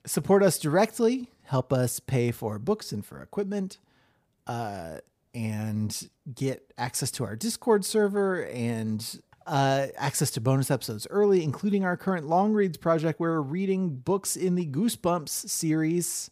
Support us directly, help us pay for books and for equipment, uh, and get access to our Discord server and uh, access to bonus episodes early, including our current long reads project where we're reading books in the Goosebumps series